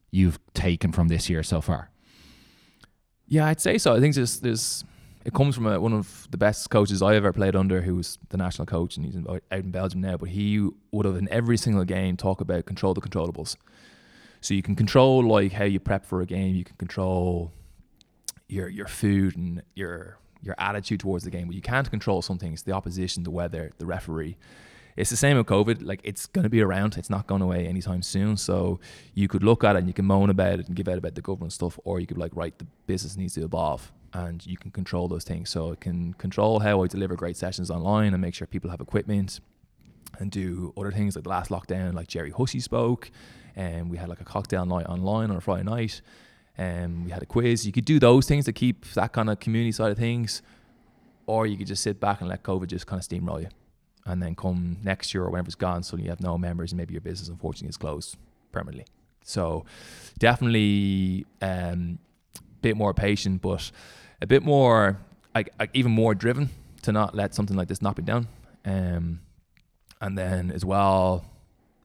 you've taken from this year so far yeah i'd say so i think there's, there's, it comes from a, one of the best coaches i ever played under who was the national coach and he's in, out in belgium now but he would have in every single game talk about control the controllables so you can control like how you prep for a game you can control your your food and your your attitude towards the game, but you can't control some things the opposition, the weather, the referee. It's the same with COVID. Like, it's going to be around, it's not going away anytime soon. So, you could look at it and you can moan about it and give out about the government stuff, or you could, like, write the business needs to evolve and you can control those things. So, it can control how I deliver great sessions online and make sure people have equipment and do other things. Like, the last lockdown, like Jerry Hushy spoke, and um, we had like a cocktail night online on a Friday night and um, we had a quiz you could do those things to keep that kind of community side of things or you could just sit back and let covid just kind of steamroll you and then come next year or whenever it's gone suddenly you have no members and maybe your business unfortunately is closed permanently so definitely um a bit more patient but a bit more like, like even more driven to not let something like this not be done um, and then as well